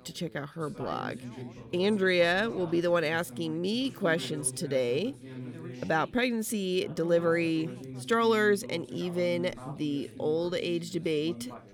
to check out her blog andrea will be the one asking me questions today about pregnancy delivery strollers and even the old age debate